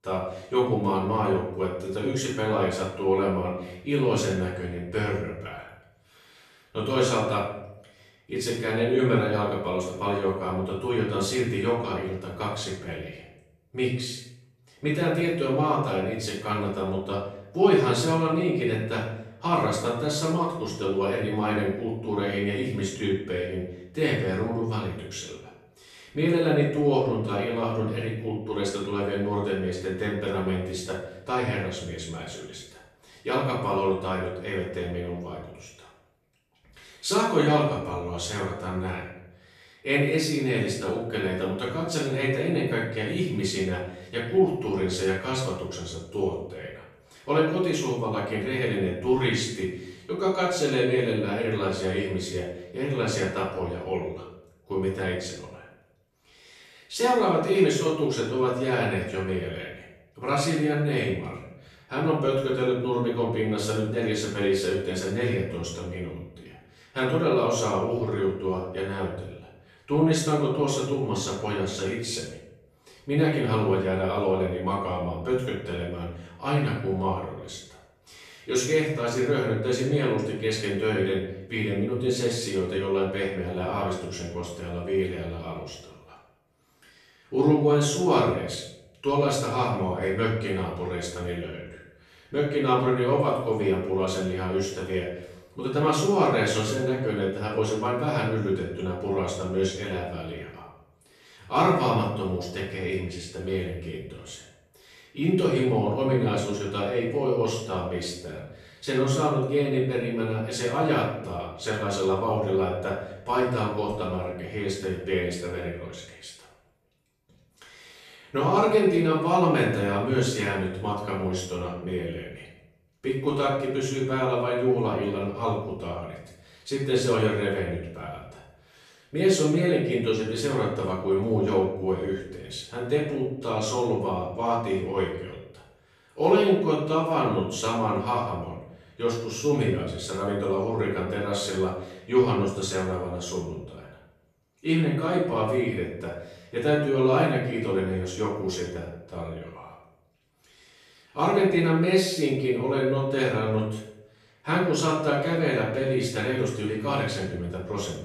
jonkun maan maajoukku, että tätä yksi pelaaja sattuu olemaan iloisen näköinen pörröpää? No toisaalta... Itsekään en ymmärrä jalkapallosta paljoakaan, mutta tuijotan silti joka ilta kaksi peliä. Miksi? Mitään tiettyä maata en itse kannata, mutta voihan se olla niinkin, että harrastan tässä matkustelua eri maiden kulttuureihin ja ihmistyyppeihin TV-ruudun välityksellä. Mielelläni tuohdun tai ilahdun eri kulttuureista tulevien nuorten miesten temperamentista tai herrasmiesmäisyydestä. Jalkapallotaidot eivät tee minun vaikutusta. Saako jalkapalloa seurata näin? En esineellistä ukkeleita, mutta katselen heitä ennen kaikkea ihmisinä ja kulttuurinsa ja kasvatuksensa tuotteina. Olen kotisuhvallakin rehellinen turisti, joka katselee mielellään erilaisia ihmisiä ja erilaisia tapoja olla, kuin mitä itse olen. Seuraavat ihmisotukset ovat jääneet jo mieleeni. Brasilian Neymar. Hän on pötkötellyt nurmikon pinnassa nyt neljässä pelissä yhteensä 14 minuuttia. Hän todella osaa uhriutua ja näytellä. Tunnistanko tuossa tummassa pojassa itseni? Minäkin haluan jäädä aloilleni makaamaan, pötköttelemään, aina kun mahdollista. Jos kehtaisi, röhnyttäisi mieluusti kesken töiden viiden minuutin sessioita jollain pehmeällä ja aavistuksen kostealla viileällä alustalla. Uruguain suorees. Tuollaista hahmoa ei mökkinaapureistani löydy. Mökkinaapurini ovat kovien puraisen lihan ystäviä, mutta tämä Suarez on sen näköinen, että hän voisi vain vähän yllytettynä puraista myös elävää lihaa. Arvaamattomuus tekee ihmisestä mielenkiintoisen. Intohimo on ominaisuus, jota ei voi ostaa mistään. Sen on saanut geeniperimänä ja se ajattaa sellaisella vauhdilla, että paita on kohta märkä heistä ja pienistä veriroiskeista. No Argentiinan valmentaja on myös jäänyt matkamuistona mieleeni. Pikkutakki pysyy päällä vain juhlaillan alkutahdit. Sitten se on jo revennyt päältä. Mies on mielenkiintoisempi seurattava kuin muu joukkue yhteensä. Hän teputtaa, solvaa, vaatii oikeutta. Olenko tavannut saman hahmon joskus sumiaisissa ravintola Hurrikan terassilla juhannusta seuraavana sunnuntaina? Ihminen kaipaa viihdettä ja täytyy olla aina kiitollinen, jos joku sitä tarjoaa. Argentiinan Messinkin olen noterannut. Hän kun saattaa kävellä pelistä reilusti yli 80